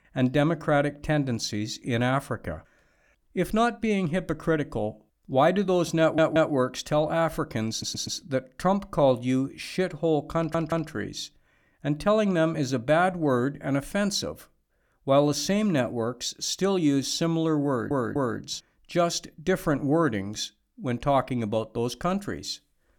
and democratic tendencies in Africa if not being hypocritical why do those networks tell africans that trump called you shithole countries and telling them is a bad word and offensive while the same networks still use similar words just different wordings when talking about those countries